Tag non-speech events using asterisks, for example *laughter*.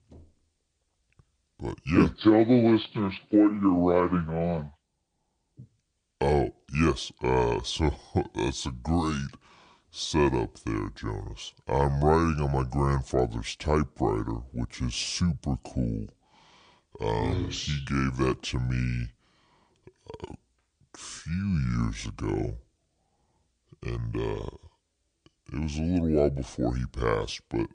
But, yeah hey, tell the listeners what you're writing on Oh yes, uh, so *laughs* that's a great setup there, Jonas. I'm writing on my grandfather's typewriter, which is super cool. Um, yes. He gave that to me a few years ago, and uh, it was a little while before he passed, but